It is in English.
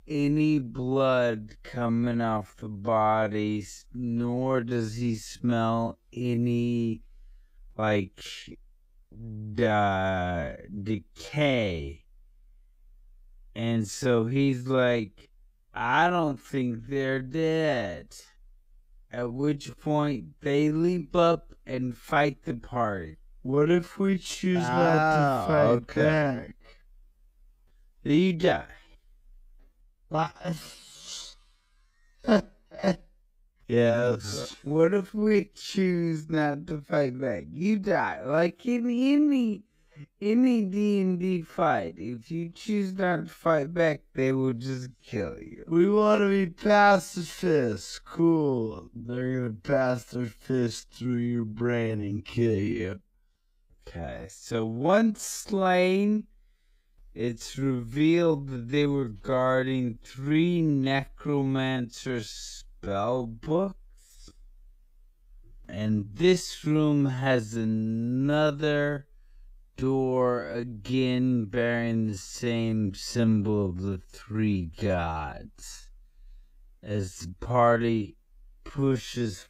any blood coming off the bodies, nor does he smell any like da- decay. And so he's like, I don't think they're dead. At which point, they leap up and fight the party. What if we choose oh, not to fight okay. back? Then you die. Yes. What if we choose not to fight back? You die. Like in any any D and D fight, if you choose not to fight back, they will just kill you. We want to be pacifists, cool. They're gonna pass their fist through your brain and kill you. Okay. So once slain, it's revealed that they were guarding three necromancer spell books. And this room has another door again bearing the same symbol of the three gods. As the party pushes